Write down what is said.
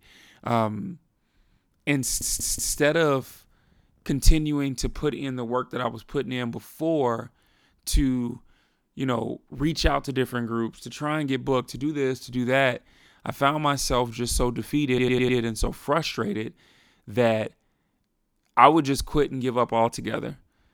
um, instead of continuing to put in the work that I was putting in before, to you know reach out to different groups to try and get booked to do this to do that i found myself just so defeated and so frustrated that i would just quit and give up altogether